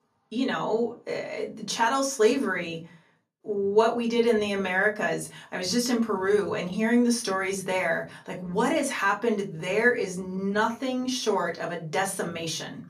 you know, chattel slavery, what we did in the Americas. I was just in Peru and hearing the stories there. Like what has happened there is nothing short of a decimation